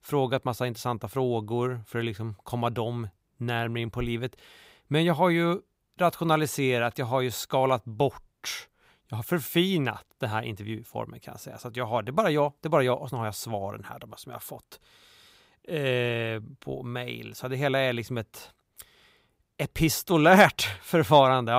frågat massa intressanta frågor för att liksom komma dem närmare in på livet. Men jag har ju rationaliserat, jag har ju skalat bort, jag har förfinat den här intervjuformen kan jag säga. Så att jag har, det är bara jag, det är bara jag och så har jag svaren här då som jag har fått eh, på mail. Så det hela är liksom ett epistolärt förfarande.